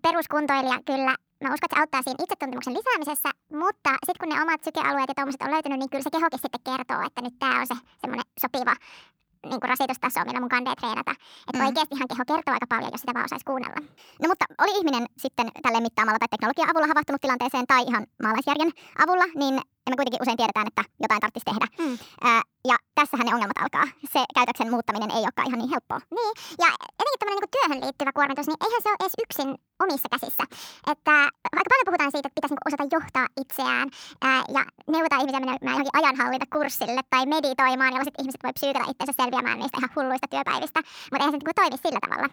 peruskuntoilija kyllä. Mä uskon, että se auttaa siinä itsetuntemuksen lisäämisessä, mutta sitten kun ne omat sykealueet ja tuommoiset on löytynyt, niin kyllä se kehokin sitten kertoo, että nyt tämä on se semmoinen sopiva niin kuin rasitustaso, millä mun kandee treenata. Että mm. oikeasti ihan keho kertoo aika paljon, jos sitä vaan osaisi kuunnella. No mutta oli ihminen sitten tälleen mittaamalla tai teknologia-avulla havahtunut tilanteeseen tai ihan maalaisjärjen avulla, niin emme kuitenkin usein tiedetään, että jotain tarttisi tehdä. Mm. Ö, ja Tässähän ne ongelmat alkaa. Se käytöksen muuttaminen ei olekaan ihan niin helppoa. Niin, ja etenkin tämmöinen työhön liittyvä kuormitus, niin eihän se ole edes yksin omissa käsissä. Että aika paljon puhutaan siitä, että pitäisi niin osata johtaa itseään ää, ja neuvota ihmisiä menemään johonkin ajanhallintakurssille tai meditoimaan, jolla ihmiset voi psyykätä itsensä selviämään niistä ihan hulluista työpäivistä. Mutta eihän se niin toimi sillä tavalla.